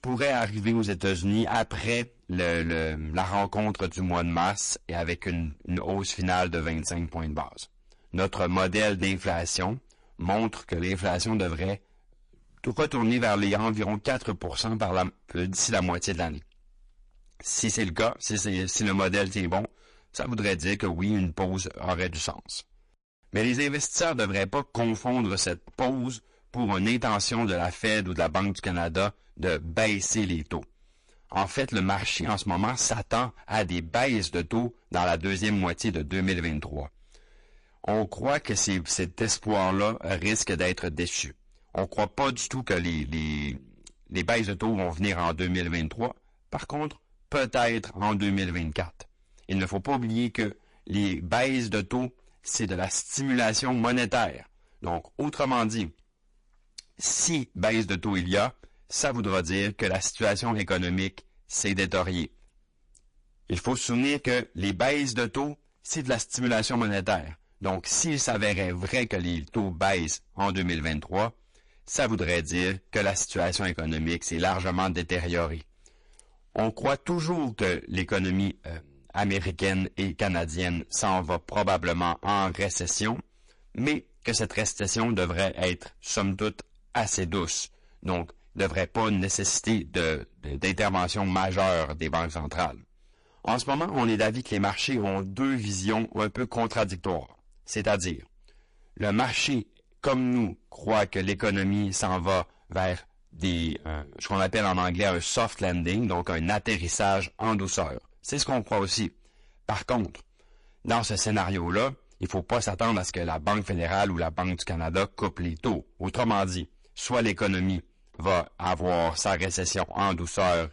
pourrait arriver aux États-Unis après le, le, la rencontre du mois de mars et avec une, une hausse finale de 25 points de base. Notre modèle d'inflation montre que l'inflation devrait retourner vers les environ 4% par la, peu, d'ici la moitié de l'année. Si c'est le cas, si, c'est, si le modèle tient bon, ça voudrait dire que oui, une pause aurait du sens. Mais les investisseurs ne devraient pas confondre cette pause pour une intention de la Fed ou de la Banque du Canada de baisser les taux. En fait, le marché en ce moment s'attend à des baisses de taux dans la deuxième moitié de 2023. On croit que cet espoir-là risque d'être déçu. On croit pas du tout que les, les, les baisses de taux vont venir en 2023. Par contre, peut-être en 2024. Il ne faut pas oublier que les baisses de taux, c'est de la stimulation monétaire. Donc, autrement dit, si baisses de taux il y a, ça voudra dire que la situation économique s'est détoriée. Il faut se souvenir que les baisses de taux, c'est de la stimulation monétaire. Donc, s'il s'avérait vrai que les taux baissent en 2023, ça voudrait dire que la situation économique s'est largement détériorée. On croit toujours que l'économie euh, américaine et canadienne s'en va probablement en récession, mais que cette récession devrait être, somme toute, assez douce. Donc, il ne devrait pas nécessiter de, de, d'intervention majeure des banques centrales. En ce moment, on est d'avis que les marchés ont deux visions un peu contradictoires. C'est-à-dire, le marché, comme nous, croit que l'économie s'en va vers des, euh, ce qu'on appelle en anglais un soft landing, donc un atterrissage en douceur. C'est ce qu'on croit aussi. Par contre, dans ce scénario-là, il ne faut pas s'attendre à ce que la Banque fédérale ou la Banque du Canada coupe les taux. Autrement dit, soit l'économie va avoir sa récession en douceur